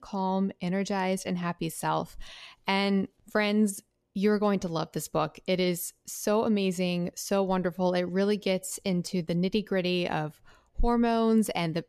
Calm, Energized, and Happy Self. And friends, you're going to love this book it is so amazing so wonderful it really gets into the nitty-gritty of hormones and the